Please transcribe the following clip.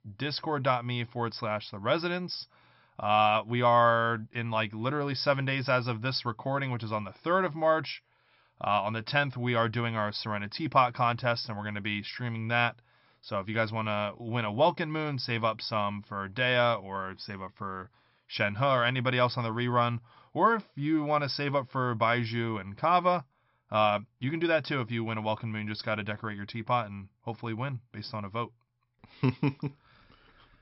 discord.me forward slash the residents uh, we are in like literally 7 days as of this recording which is on the 3rd of March uh, on the 10th we are doing our Serena Teapot contest and we're going to be streaming that so if you guys want to win a welkin moon save up some for Dea or save up for Shenhe or anybody else on the rerun or if you want to save up for Baiju and kava uh, you can do that too if you win a welkin moon just gotta decorate your teapot and hopefully win based on a vote